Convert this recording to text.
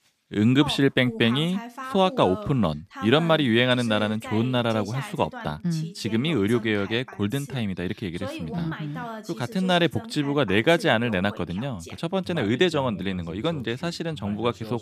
응급실 뺑뺑이 소아과 오픈런 이런 말이 유행하는 나라는 좋은 나라라고 할 수가 없다. 음. 지금이 의료 개혁의 골든 타임이다 이렇게 얘기를 했습니다. 음흠. 그리고 같은 날에 복지부가 네 가지 안을 내놨거든요. 그러니까 첫 번째는 의대 정원 늘리는 거. 이건 이제 사실은 정부가